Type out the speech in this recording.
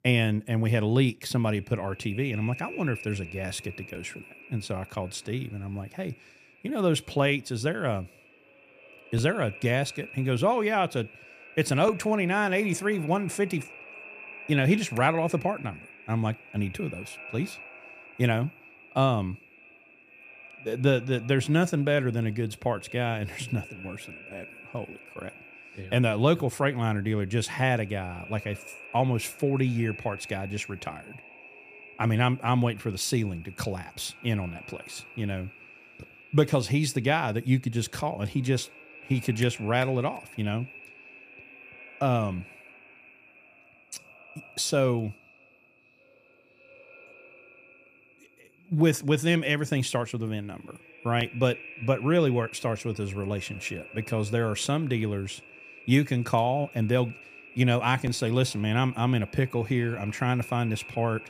and and we had a leak somebody put rtv and i'm like i wonder if there's a gasket that goes for that and so i called steve and i'm like hey you know those plates is there a is there a gasket and he goes oh yeah it's a it's an 029 83 150 you know he just rattled off the part number i'm like i need two of those please you know um the, the, the, there's nothing better than a goods parts guy and there's nothing worse than a bad one. Holy crap! Yeah. And that local Freightliner dealer just had a guy like a f- almost forty year parts guy just retired. I mean, I'm I'm waiting for the ceiling to collapse in on that place. You know, because he's the guy that you could just call and he just he could just rattle it off. You know. Um. So. with with them everything starts with a VIN number right but but really where it starts with is relationship because there are some dealers you can call and they'll you know I can say listen man I'm I'm in a pickle here I'm trying to find this part